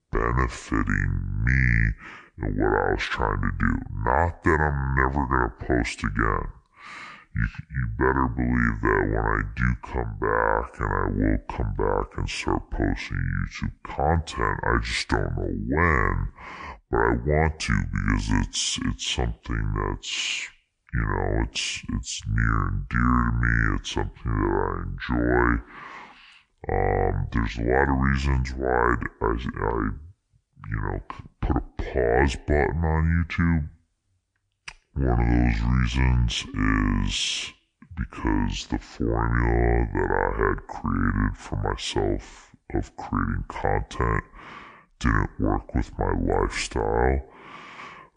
benefiting me and what I was trying to do. Not that I'm never going to post again. You, you better believe that when I do come back and I will come back and start posting YouTube content, I just don't know when, but I want to because it's it's something that's you know it's it's near and dear to me it's something that i enjoy um there's a lot of reasons why i i you know put a pause button on youtube one of those reasons is because the formula that i had created for myself of creating content didn't work with my lifestyle